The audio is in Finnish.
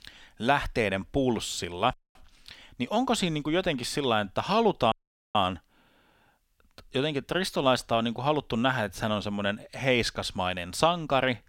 lähteiden pulssilla, niin onko siinä niin kuin jotenkin sillä että halutaan, jotenkin Tristolaista on niin kuin haluttu nähdä, että hän on semmoinen heiskasmainen sankari,